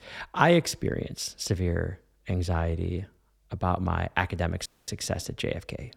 I experience severe anxiety about my academic success at JFK.